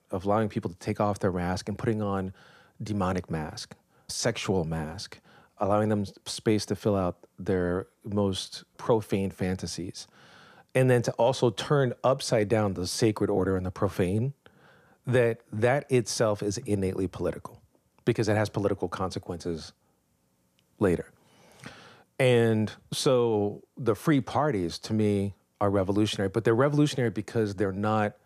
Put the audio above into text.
of allowing people to take off their mask and putting on demonic mask sexual mask allowing them space to fill out their most profane fantasies and then to also turn upside down the sacred order and the profane that that itself is innately political because it has political consequences later and so the free parties to me are revolutionary but they're revolutionary because they're not